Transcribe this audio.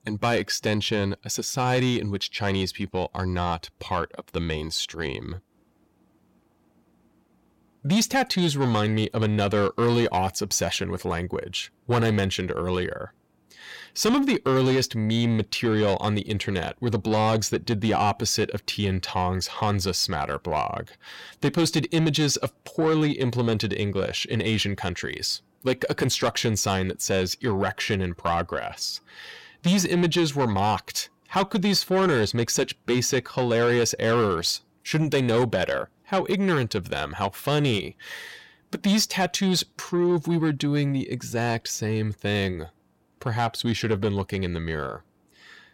and by extension, a society in which Chinese people are not part of the mainstream. These tattoos remind me of another early aughts obsession with language, one I mentioned earlier. Some of the earliest meme material on the internet were the blogs that did the opposite of Tian Tong's Hansa Smatter blog. They posted images of poorly implemented English in Asian countries, like a construction sign that says, Erection in Progress. These images were mocked. How could these foreigners make such basic, hilarious errors? Shouldn't they know better? How ignorant of them, how funny. But these tattoos prove we were doing the exact same thing. Perhaps we should have been looking in the mirror.